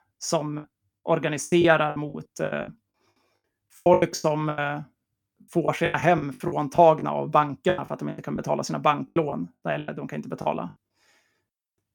som organiserar mot eh, Folk som får sina hem fråntagna av bankerna för att de inte kan betala sina banklån. Eller de kan inte betala